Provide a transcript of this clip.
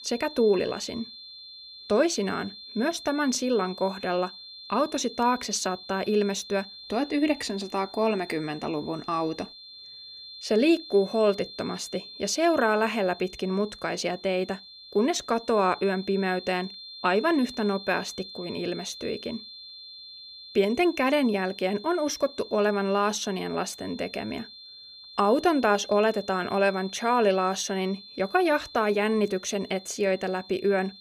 sekä tuulilasin. Toisinaan myös tämän sillan kohdalla autosi taakse saattaa ilmestyä 1930-luvun auto. Se liikkuu holtittomasti ja seuraa lähellä pitkin mutkaisia teitä, kunnes katoaa yön pimeyteen aivan yhtä nopeasti kuin ilmestyikin. Pienten käden jälkeen on uskottu olevan Laassonien lasten tekemiä. Auton taas oletetaan olevan Charlie Laassonin, joka jahtaa jännityksen etsijöitä läpi yön,